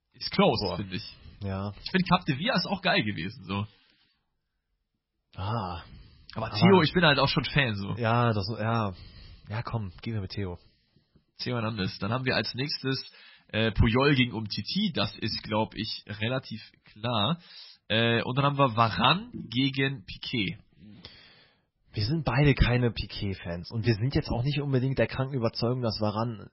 Ist close, finde ich. Ja. Ich finde Villa ist auch geil gewesen. So. Ah. Aber Theo, Aber, ich bin halt auch schon Fan so. Ja, das, ja. Ja, komm, gehen wir mit Theo. Theo Hernandez. Dann haben wir als nächstes äh, Puyol gegen Umtiti. Das ist, glaube ich, relativ klar. Äh, und dann haben wir Varan gegen Piquet. Wir sind beide keine piquet fans und wir sind jetzt auch nicht unbedingt der kranken Überzeugung, dass Waran